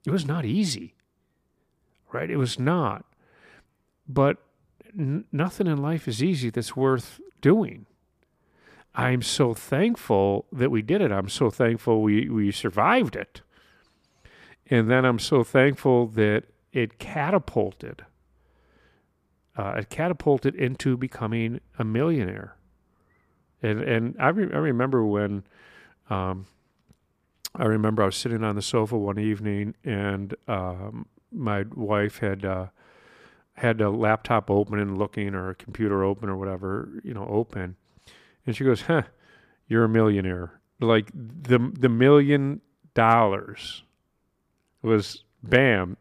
it was not easy right it was not but N- nothing in life is easy. That's worth doing. I'm so thankful that we did it. I'm so thankful we we survived it. And then I'm so thankful that it catapulted. Uh, it catapulted into becoming a millionaire. And and I re- I remember when, um, I remember I was sitting on the sofa one evening and um, my wife had. Uh, had a laptop open and looking, or a computer open, or whatever you know, open. And she goes, "Huh, you're a millionaire." Like the the million dollars was bam.